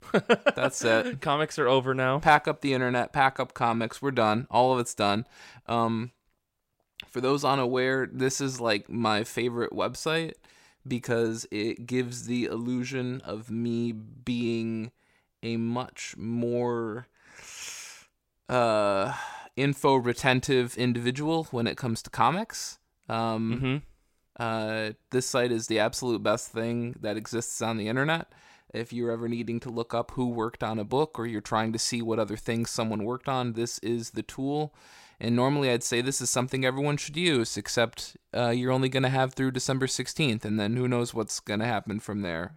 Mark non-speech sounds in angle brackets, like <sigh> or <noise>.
that's it. <laughs> comics are over now. Pack up the internet, pack up comics. We're done. All of it's done. Um, for those unaware, this is like my favorite website. Because it gives the illusion of me being a much more uh, info retentive individual when it comes to comics. Um, mm-hmm. uh, this site is the absolute best thing that exists on the internet. If you're ever needing to look up who worked on a book or you're trying to see what other things someone worked on, this is the tool. And normally, I'd say this is something everyone should use, except uh, you're only gonna have through December sixteenth and then who knows what's gonna happen from there